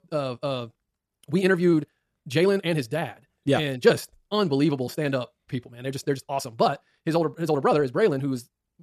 of, of we interviewed Jalen and his dad. Yeah. And just unbelievable stand up. People, man. They're just they're just awesome. But his older his older brother is Braylon, who's